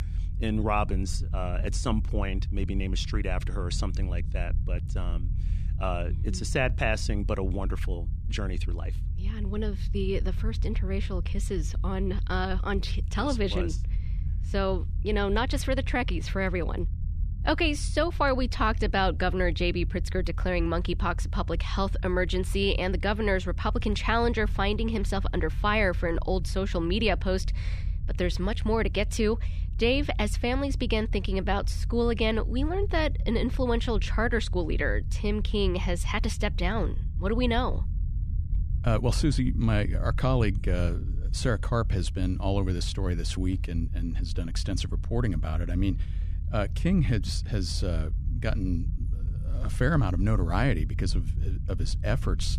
in Robbins uh, at some point. Maybe name a street after her or something like that. But. Um, uh, it's a sad passing, but a wonderful journey through life. Yeah, and one of the the first interracial kisses on uh, on ch- television. Yes, so you know, not just for the Trekkies, for everyone. Okay, so far we talked about Governor J.B. Pritzker declaring monkeypox a public health emergency, and the governor's Republican challenger finding himself under fire for an old social media post. But there's much more to get to, Dave. As families began thinking about school again, we learned that an influential charter school leader, Tim King, has had to step down. What do we know? Uh, well, Susie, my our colleague, uh, Sarah Karp, has been all over this story this week and, and has done extensive reporting about it. I mean, uh, King has has uh, gotten a fair amount of notoriety because of his, of his efforts